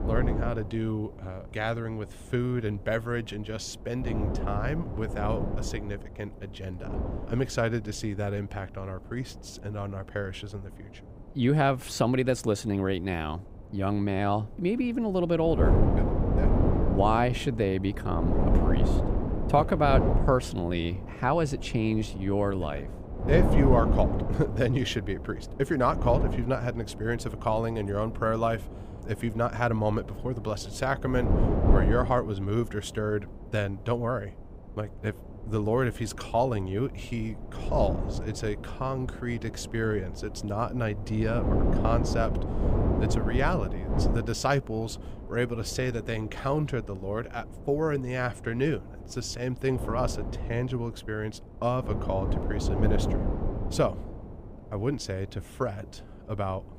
learning how to do uh, gathering with food and beverage and just spending time without a significant agenda i'm excited to see that impact on our priests and on our parishes in the future. you have somebody that's listening right now young male maybe even a little bit older yeah. yeah. why should they become a priest talk okay. about personally how has it changed your yeah. life. If you are called, then you should be a priest. If you're not called, if you've not had an experience of a calling in your own prayer life, if you've not had a moment before the Blessed Sacrament where your heart was moved or stirred, then don't worry. Like if the Lord, if He's calling you, He calls, it's a concrete experience, it's not an idea or a concept. It's a reality. It's the disciples were able to say that they encountered the Lord at four in the afternoon. It's the same thing for us, a tangible experience of a call to priestly ministry. So I wouldn't say to fret about